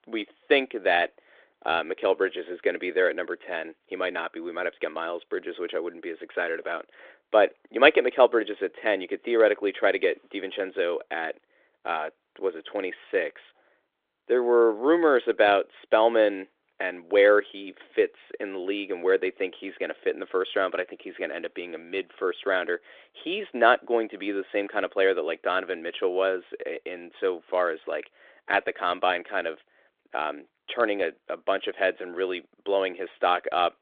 we think that uh, Mikel Bridges is going to be there at number ten. He might not be. We might have to get Miles Bridges, which I wouldn't be as excited about. But you might get Mikel Bridges at ten. You could theoretically try to get DiVincenzo at uh, was it twenty six. There were rumors about Spellman and where he fits in the league and where they think he's going to fit in the first round. But I think he's going to end up being a mid first rounder. He's not going to be the same kind of player that like Donovan Mitchell was in so far as like at the combine kind of. Um, turning a, a bunch of heads and really blowing his stock up,